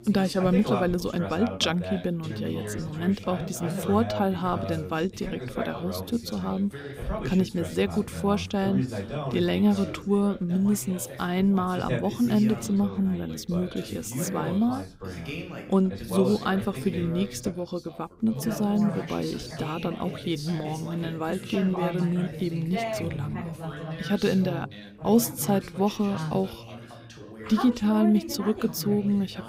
da ich aber mittlerweile so ein Waldjunkie bin und ja jetzt im Moment auch diesen Vorteil habe, den Wald direkt vor der Haustür zu haben, kann ich mir sehr gut vorstellen, die längere Tour mindestens einmal am Wochenende zu machen, wenn es möglich ist, zweimal. Und so einfach für die nächste Woche gewappnet zu sein. Wobei ich da dann auch jeden Morgen in den Wald gehen werde, nun eben nicht so lange. Ich hatte in der Auszeitwoche auch digital mich zurückgezogen. Ich